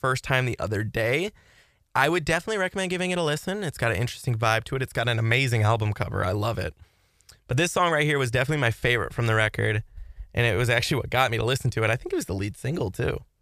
first time the other day. I would definitely recommend giving it a listen. It's got an interesting vibe to it. It's got an amazing album cover. I love it. But this song right here was definitely my favorite from the record. And it was actually what got me to listen to it. I think it was the lead single too.